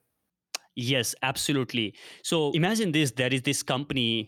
Yes, absolutely. So imagine this: there is this company,